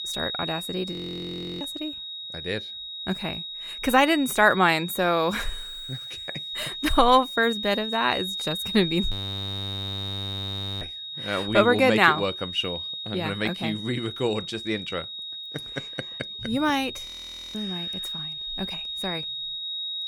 start Audacity. Did Audacity? I did. Okay. Because I didn't start mine. So okay. the whole first bit of that is just going to be the Okay. Uh, we'll make now. it work. I'm sure. I'm yeah, gonna make okay. you re-record just the intro. you might. absolutely might. It's fine. Okay. Sorry.